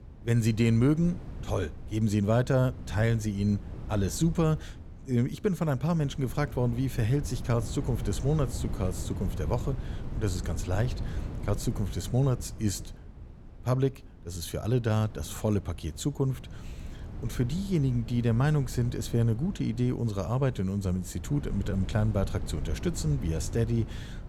Wenn Sie den mögen, toll. Geben Sie ihn weiter, teilen Sie ihn. Alles super. Ich bin von ein paar Menschen gefragt worden, wie verhält sich Karls Zukunft des Monats zu Karls Zukunft der Woche. Und das ist ganz leicht. Karls Zukunft des Monats ist public, das ist für alle da, das volle Paket Zukunft. Und für diejenigen, die der Meinung sind, es wäre eine gute Idee, unsere Arbeit in unserem Institut mit einem kleinen Beitrag zu unterstützen, via Steady,